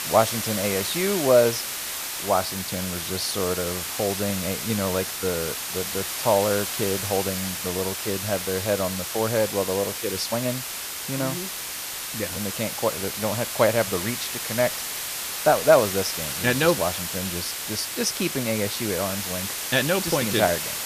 washington asu was washington was just sort of holding a you know like the the, the taller kid holding the little kid have their head on the forehead while the little kid is swinging you know mm-hmm. Yeah, and they can't quite they don't have quite have the reach to connect. That that was this game. this was no just Washington just just just keeping ASU at arm's length. At no just point, the in, entire game.